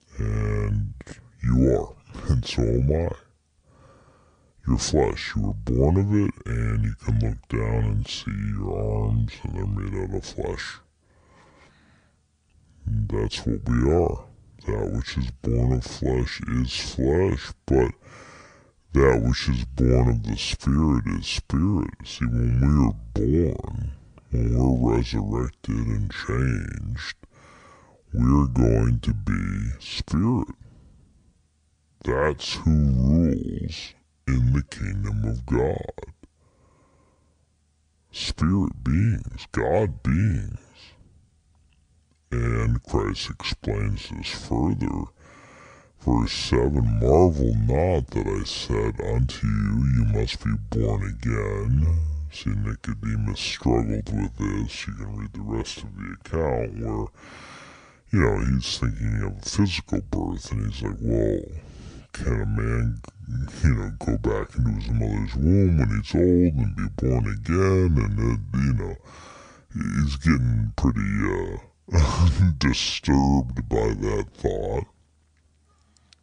And you are. And so am I. You're flesh. You were born of it, and you can look down and see your arms, and they're made out of flesh. And that's what we are. That which is born of flesh is flesh, but that which is born of the spirit is spirit. See, when we are born, when we're resurrected and changed, we're going to be spirit. That's who rules in the kingdom of God. Spirit beings, God beings. And Christ explains this further. Verse 7 Marvel not that I said unto you, you must be born again. See, Nicodemus struggled with this. You can read the rest of the account where, you know, he's thinking of a physical birth and he's like, well, can a man, you know, go back into his mother's womb when he's old and be born again? And, it, you know, He's getting pretty uh, disturbed by that thought.